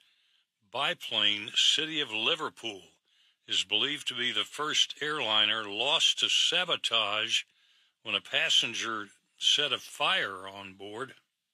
biplane City of Liverpool is believed to be the first airliner lost to sabotage when a passenger set a fire on board.